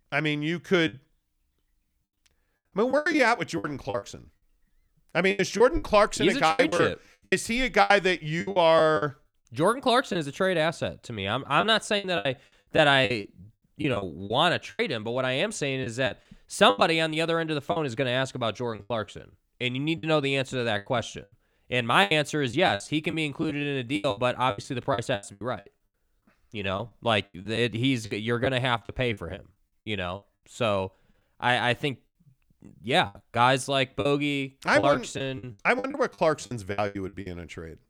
I mean, you could. I mean, where are you at with Jordan Clarkson? I mean, is Jordan Clarkson He's a guy a where, is he a guy that you are? Jordan Clarkson is a trade asset to me. I'm I'm not saying that I that I you know want to trade him, but what I am saying is that somebody on the other end of the phone is going to ask about Jordan Clarkson, and you need to know the answer to that question. And my answer is yes, he can be included in a deal but obviously the price has to be right. You know, like the, it, he's you're going to have to pay for him, you know. So I I think yeah, guys like Bogey, Clarkson. I, I wonder what Clarkson's value would be in a trade.